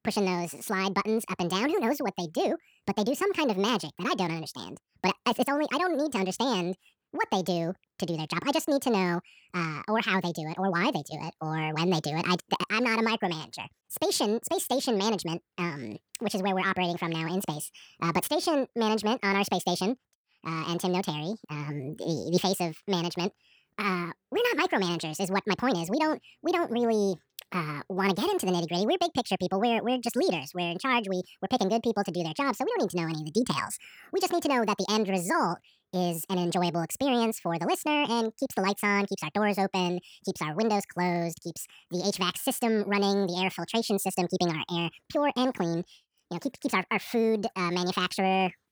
pushing those slide buttons up and down. Who knows what they do? But they do some kind of magic that I don't understand. but it's only I don't need to understand what they do to do their job. I just need to know uh, or how they do it or why they do it or when they do it. I, I'm not a micromanager. Station Space Station management, um, which is where we're operating from now in space, uh, but station management on our space station, uh, and Tim Notary, um, the the face of management. Uh, we're not micromanagers, is what my point is. We don't we don't really uh, want to get into the nitty gritty. We're big picture people. We're we're just leaders. We're in charge. We we're picking good people to do their jobs, so we don't need to know any of the details. We just need to know that the end result. Is an enjoyable experience for the listener and keeps the lights on, keeps our doors open, keeps our windows closed, keeps the HVAC system running, the air filtration system, keeping our air pure and clean, you know, keep, keeps our, our food uh, manufacturer,